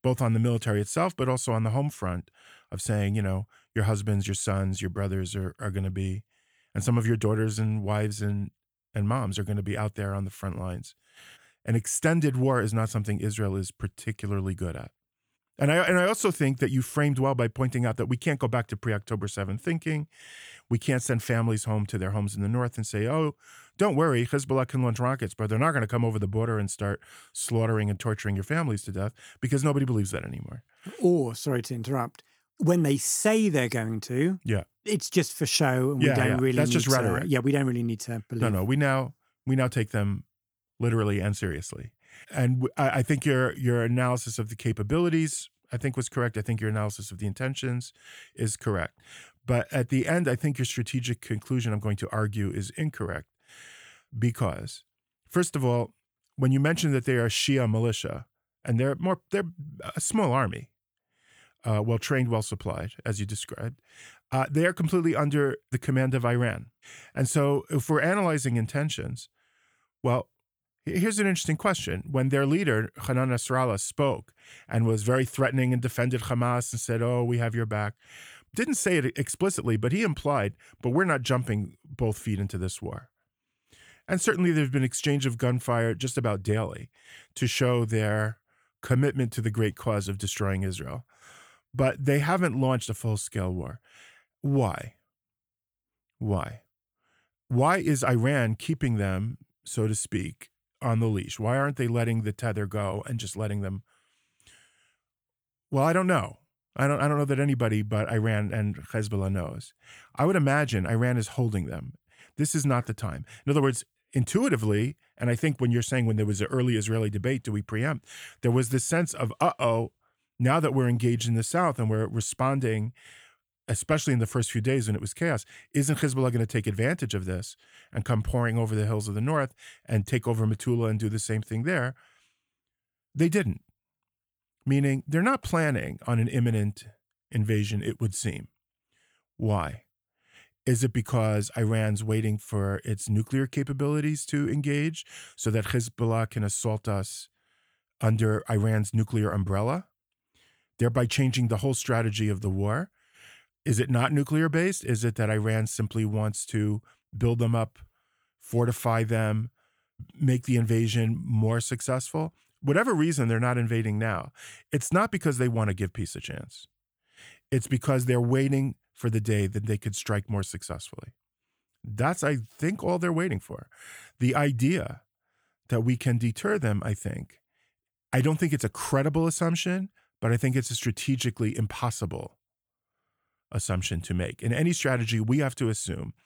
both on the military itself but also on the home front of saying you know your husbands your sons your brothers are are going to be and some of your daughters and wives and, and moms are going to be out there on the front lines an extended war is not something Israel is particularly good at. And I and I also think that you framed well by pointing out that we can't go back to pre-October seventh thinking. We can't send families home to their homes in the north and say, Oh, don't worry, Hezbollah can launch rockets, but they're not going to come over the border and start slaughtering and torturing your families to death because nobody believes that anymore. Or, oh, sorry to interrupt, when they say they're going to, yeah, it's just for show and we don't really need to believe. No, no. We now we now take them Literally and seriously, and I think your your analysis of the capabilities, I think was correct. I think your analysis of the intentions, is correct. But at the end, I think your strategic conclusion, I'm going to argue, is incorrect, because first of all, when you mention that they are Shia militia and they're more they're a small army, uh, well trained, well supplied, as you described, uh, they are completely under the command of Iran, and so if we're analyzing intentions, well. Here's an interesting question. When their leader, Hanan Nasrallah, spoke and was very threatening and defended Hamas and said, oh, we have your back, didn't say it explicitly, but he implied, but we're not jumping both feet into this war. And certainly there's been exchange of gunfire just about daily to show their commitment to the great cause of destroying Israel. But they haven't launched a full-scale war. Why? Why? Why is Iran keeping them, so to speak? On the leash, why aren't they letting the tether go and just letting them well i don't know i don't I don't know that anybody but Iran and Hezbollah knows. I would imagine Iran is holding them. This is not the time in other words, intuitively, and I think when you're saying when there was an early Israeli debate, do we preempt there was this sense of uh oh, now that we're engaged in the South and we're responding especially in the first few days when it was chaos isn't Hezbollah going to take advantage of this and come pouring over the hills of the north and take over Metula and do the same thing there they didn't meaning they're not planning on an imminent invasion it would seem why is it because iran's waiting for its nuclear capabilities to engage so that Hezbollah can assault us under iran's nuclear umbrella thereby changing the whole strategy of the war is it not nuclear based is it that iran simply wants to build them up fortify them make the invasion more successful whatever reason they're not invading now it's not because they want to give peace a chance it's because they're waiting for the day that they could strike more successfully that's i think all they're waiting for the idea that we can deter them i think i don't think it's a credible assumption but i think it's a strategically impossible assumption to make in any strategy we have to assume